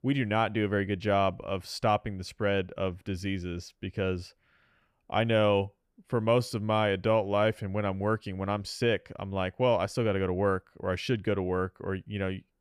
we do not do a very good job of stopping the spread of diseases because i know for most of my adult life and when I'm working when I'm sick I'm like well I still got to go to work or I should go to work or you know